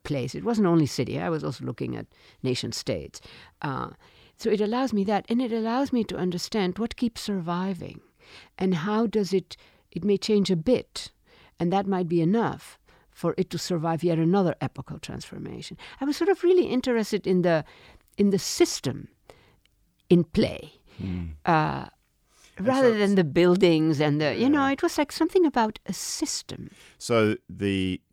place. It wasn't only city, I was also looking at nation states. Uh, so it allows me that and it allows me to understand what keeps surviving and how does it it may change a bit and that might be enough for it to survive yet another epochal transformation i was sort of really interested in the in the system in play mm. uh, Rather so than the buildings and the, you yeah. know, it was like something about a system. So the